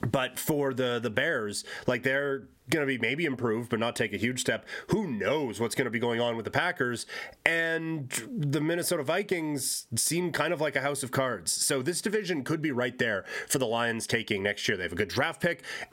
But for the the Bears, like they're going to be maybe improved but not take a huge step. Who knows what's going to be going on with the Packers? And the Minnesota Vikings seem kind of like a house of cards. So this division could be right there for the Lions taking next year. They have a good draft pick.